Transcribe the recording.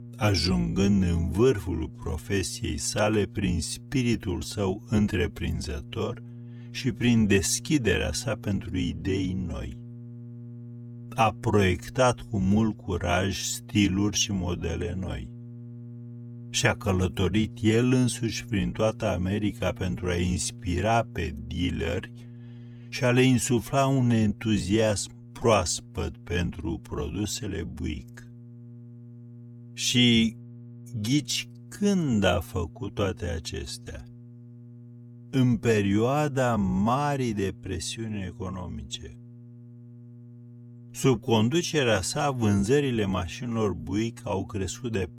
ajungând în vârful profesiei sale prin spiritul său întreprinzător. Și prin deschiderea sa pentru idei noi. A proiectat cu mult curaj stiluri și modele noi. Și a călătorit el însuși prin toată America pentru a inspira pe dealeri și a le insufla un entuziasm proaspăt pentru produsele Buick. Și ghici când a făcut toate acestea? În perioada Marii Depresiuni Economice. Sub conducerea sa, vânzările mașinilor Buick au crescut de